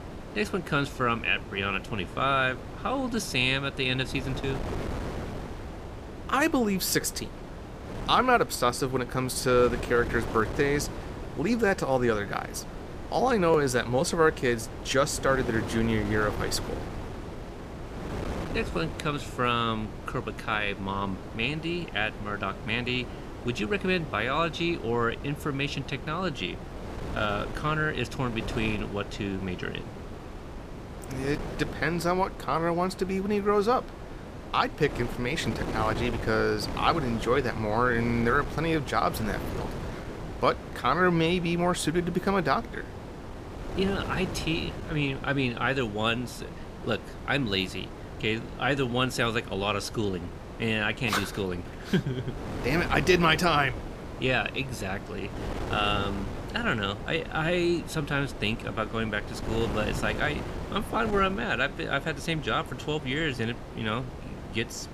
Next one comes from at Brianna25. How old is Sam at the end of season 2? I believe 16. I'm not obsessive when it comes to the characters' birthdays. Leave that to all the other guys. All I know is that most of our kids just started their junior year of high school. Next one comes from Kerbakai mom Mandy at Murdoch Mandy. Would you recommend biology or information technology? Uh, Connor is torn between what to major in. It depends on what Connor wants to be when he grows up. I'd pick information technology because I would enjoy that more, and there are plenty of jobs in that field. But Connor may be more suited to become a doctor. You know, IT, I mean, I mean, either one's, Look, I'm lazy. Okay, either one sounds like a lot of schooling, and I can't do schooling. Damn it! I did my time. Yeah, exactly. Um, I don't know. I, I sometimes think about going back to school, but it's like I am fine where I'm at. I've I've had the same job for twelve years, and it you know gets